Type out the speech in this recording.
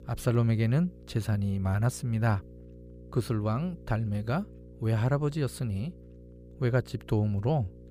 압살롬에게는 재산이 많았습니다 그술왕 달매가 외할아버지였으니 외갓집 도움으로